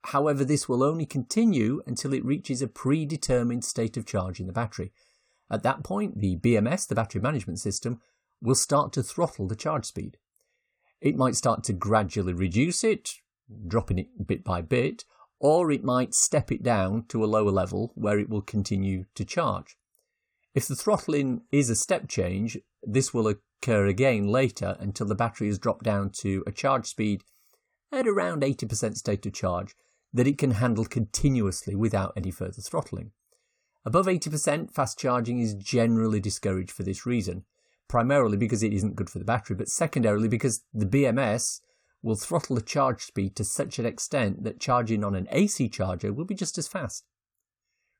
However, this will only continue until it reaches a predetermined state of charge in the battery. At that point, the BMS, the battery management system, will start to throttle the charge speed. It might start to gradually reduce it, dropping it bit by bit, or it might step it down to a lower level where it will continue to charge. If the throttling is a step change, this will occur. Occur again later until the battery has dropped down to a charge speed at around 80% state of charge that it can handle continuously without any further throttling. Above 80% fast charging is generally discouraged for this reason, primarily because it isn't good for the battery, but secondarily because the BMS will throttle the charge speed to such an extent that charging on an AC charger will be just as fast.